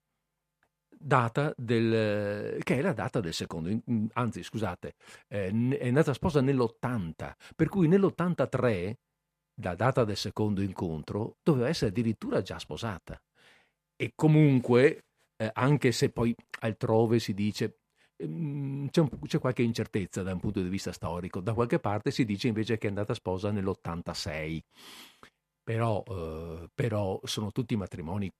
data del, che è la data del secondo. Anzi, scusate, eh, è nata sposa nell'80, per cui nell'83 la data del secondo incontro, doveva essere addirittura già sposata. E comunque, eh, anche se poi altrove si dice, eh, c'è, un, c'è qualche incertezza da un punto di vista storico, da qualche parte si dice invece che è andata sposa nell'86, però, eh, però sono tutti matrimoni